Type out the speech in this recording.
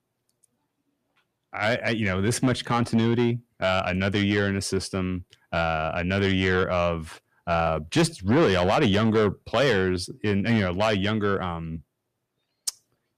I, I you know this much continuity, uh, another year in a system uh, another year of uh, just really a lot of younger players in you know, a lot of younger um